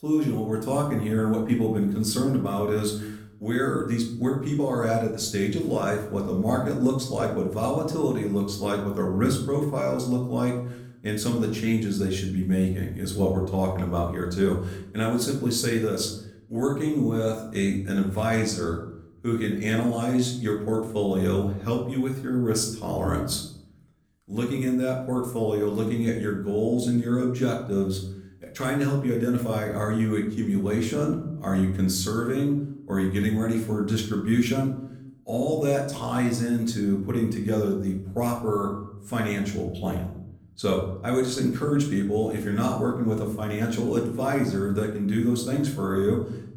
What we're talking here and what people have been concerned about is where these, where people are at at the stage of life, what the market looks like, what volatility looks like, what the risk profiles look like, and some of the changes they should be making is what we're talking about here too. And I would simply say this: working with a, an advisor who can analyze your portfolio help you with your risk tolerance looking in that portfolio looking at your goals and your objectives trying to help you identify are you accumulation are you conserving or are you getting ready for distribution all that ties into putting together the proper financial plan so I would just encourage people: if you're not working with a financial advisor that can do those things for you,